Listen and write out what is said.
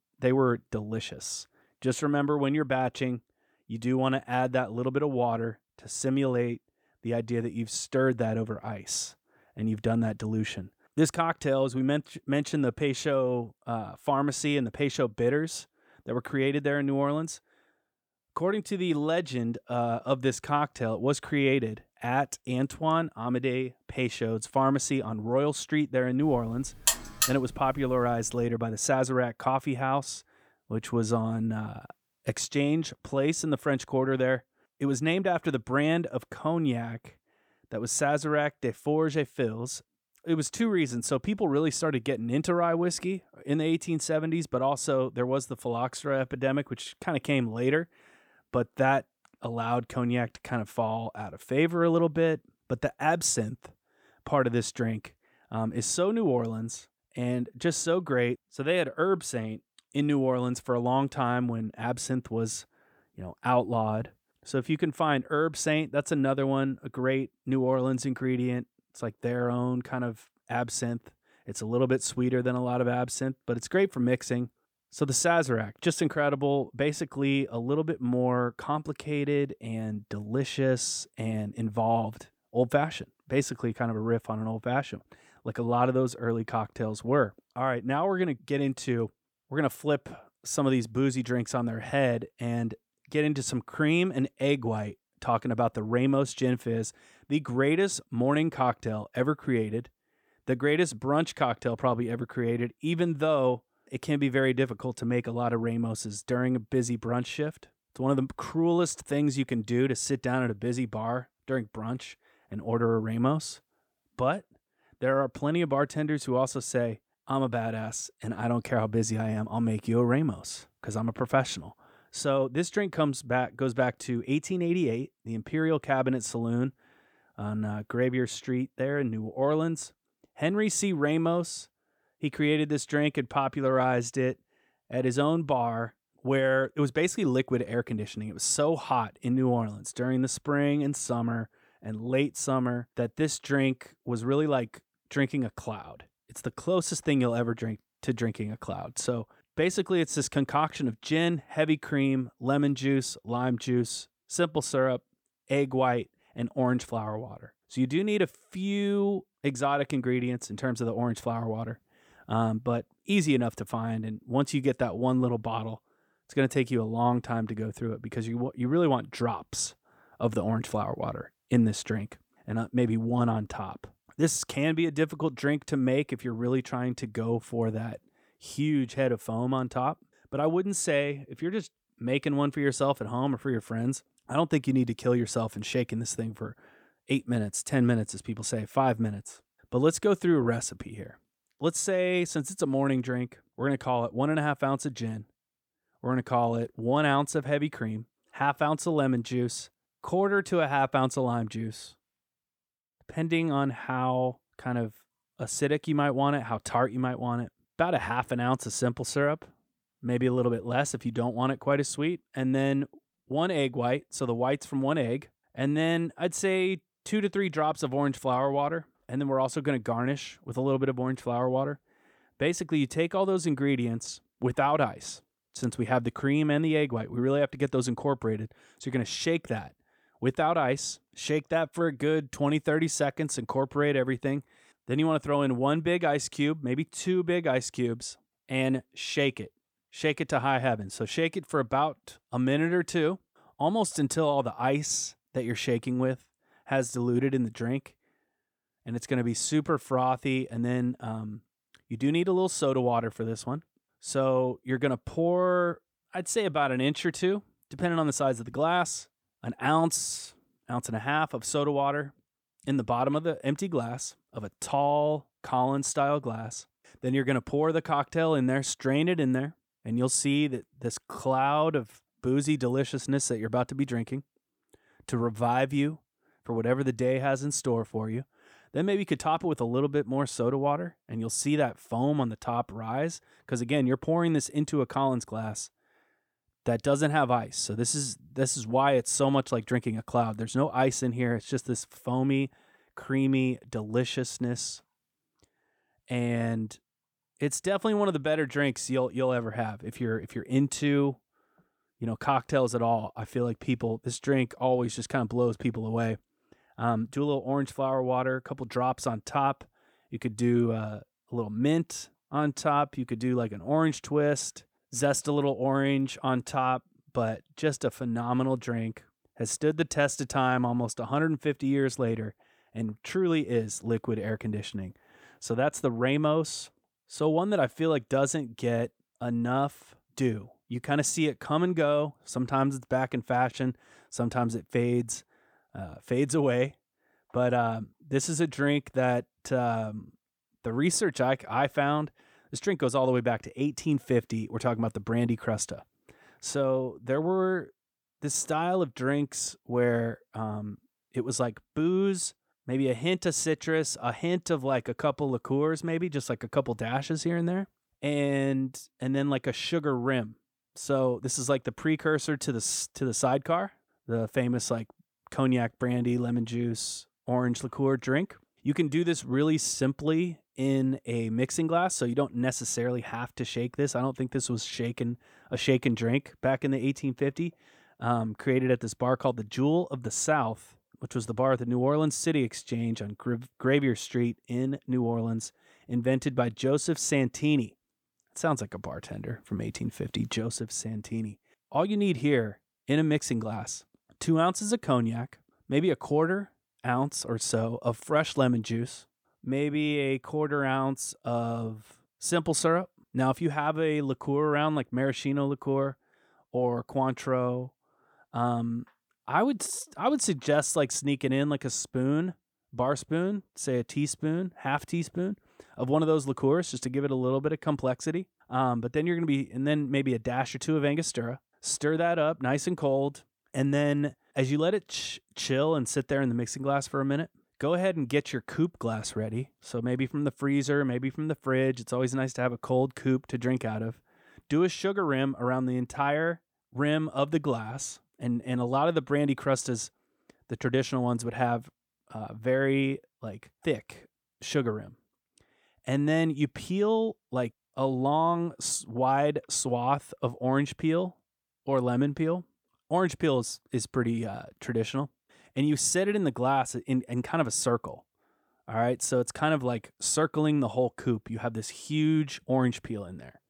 they were delicious. Just remember when you're batching, you do want to add that little bit of water to simulate the idea that you've stirred that over ice and you've done that dilution. This cocktail, as we men- mentioned, the Peixot uh, Pharmacy and the Peixot Bitters that were created there in New Orleans. According to the legend uh, of this cocktail, it was created at Antoine Amédée Peixot's pharmacy on Royal Street there in New Orleans. Then it was popularized later by the Sazerac Coffee House, which was on uh, Exchange Place in the French Quarter there. It was named after the brand of cognac that was Sazerac de Forge Fils it was two reasons so people really started getting into rye whiskey in the 1870s but also there was the phylloxera epidemic which kind of came later but that allowed cognac to kind of fall out of favor a little bit but the absinthe part of this drink um, is so new orleans and just so great so they had herb saint in new orleans for a long time when absinthe was you know outlawed so if you can find herb saint that's another one a great new orleans ingredient it's like their own kind of absinthe. It's a little bit sweeter than a lot of absinthe, but it's great for mixing. So the Sazerac, just incredible. Basically, a little bit more complicated and delicious and involved. Old fashioned, basically, kind of a riff on an old fashioned, like a lot of those early cocktails were. All right, now we're going to get into, we're going to flip some of these boozy drinks on their head and get into some cream and egg white talking about the Ramos Gin Fizz, the greatest morning cocktail ever created, the greatest brunch cocktail probably ever created, even though it can be very difficult to make a lot of Ramoses during a busy brunch shift. It's one of the cruelest things you can do to sit down at a busy bar during brunch and order a Ramos. But there are plenty of bartenders who also say, "I'm a badass and I don't care how busy I am, I'll make you a Ramos because I'm a professional." So this drink comes back goes back to 1888 the Imperial Cabinet Saloon on uh, Gravier Street there in New Orleans. Henry C Ramos, he created this drink and popularized it at his own bar where it was basically liquid air conditioning. It was so hot in New Orleans during the spring and summer and late summer that this drink was really like drinking a cloud. It's the closest thing you'll ever drink to drinking a cloud. So Basically, it's this concoction of gin, heavy cream, lemon juice, lime juice, simple syrup, egg white, and orange flower water. So you do need a few exotic ingredients in terms of the orange flower water, um, but easy enough to find. And once you get that one little bottle, it's going to take you a long time to go through it because you w- you really want drops of the orange flower water in this drink, and maybe one on top. This can be a difficult drink to make if you're really trying to go for that. Huge head of foam on top. But I wouldn't say if you're just making one for yourself at home or for your friends, I don't think you need to kill yourself and shaking this thing for eight minutes, 10 minutes, as people say, five minutes. But let's go through a recipe here. Let's say, since it's a morning drink, we're going to call it one and a half ounce of gin. We're going to call it one ounce of heavy cream, half ounce of lemon juice, quarter to a half ounce of lime juice, depending on how kind of acidic you might want it, how tart you might want it. About a half an ounce of simple syrup, maybe a little bit less if you don't want it quite as sweet. And then one egg white. So the whites from one egg. And then I'd say two to three drops of orange flower water. And then we're also going to garnish with a little bit of orange flower water. Basically, you take all those ingredients without ice. Since we have the cream and the egg white, we really have to get those incorporated. So you're going to shake that without ice, shake that for a good 20, 30 seconds, incorporate everything. Then you want to throw in one big ice cube, maybe two big ice cubes, and shake it. Shake it to high heaven. So, shake it for about a minute or two, almost until all the ice that you're shaking with has diluted in the drink. And it's going to be super frothy. And then um, you do need a little soda water for this one. So, you're going to pour, I'd say, about an inch or two, depending on the size of the glass, an ounce, ounce and a half of soda water. In the bottom of the empty glass of a tall Collins style glass. Then you're going to pour the cocktail in there, strain it in there, and you'll see that this cloud of boozy deliciousness that you're about to be drinking to revive you for whatever the day has in store for you. Then maybe you could top it with a little bit more soda water and you'll see that foam on the top rise. Because again, you're pouring this into a Collins glass that doesn't have ice so this is this is why it's so much like drinking a cloud there's no ice in here it's just this foamy creamy deliciousness and it's definitely one of the better drinks you'll you'll ever have if you're if you're into you know cocktails at all i feel like people this drink always just kind of blows people away um, do a little orange flower water a couple drops on top you could do uh, a little mint on top you could do like an orange twist zest a little orange on top but just a phenomenal drink has stood the test of time almost 150 years later and truly is liquid air conditioning so that's the ramos so one that i feel like doesn't get enough due you kind of see it come and go sometimes it's back in fashion sometimes it fades uh, fades away but um, this is a drink that um, the research i, I found this drink goes all the way back to 1850. We're talking about the Brandy Crusta. So there were this style of drinks where um, it was like booze, maybe a hint of citrus, a hint of like a couple liqueurs, maybe just like a couple dashes here and there. And and then like a sugar rim. So this is like the precursor to this to the sidecar, the famous like cognac brandy, lemon juice, orange liqueur drink. You can do this really simply in a mixing glass so you don't necessarily have to shake this i don't think this was shaken a shaken drink back in the 1850s um, created at this bar called the jewel of the south which was the bar at the new orleans city exchange on Gra- gravier street in new orleans invented by joseph santini it sounds like a bartender from 1850 joseph santini all you need here in a mixing glass two ounces of cognac maybe a quarter ounce or so of fresh lemon juice Maybe a quarter ounce of simple syrup. Now, if you have a liqueur around, like Maraschino liqueur or Cointreau, um, I would I would suggest like sneaking in like a spoon, bar spoon, say a teaspoon, half teaspoon of one of those liqueurs just to give it a little bit of complexity. Um, but then you're gonna be, and then maybe a dash or two of Angostura. Stir that up nice and cold, and then as you let it ch- chill and sit there in the mixing glass for a minute go ahead and get your coupe glass ready so maybe from the freezer maybe from the fridge it's always nice to have a cold coupe to drink out of do a sugar rim around the entire rim of the glass and, and a lot of the brandy crust is the traditional ones would have uh, very like thick sugar rim and then you peel like a long wide swath of orange peel or lemon peel orange peel is, is pretty uh, traditional and you set it in the glass in, in kind of a circle. All right. So it's kind of like circling the whole coupe. You have this huge orange peel in there.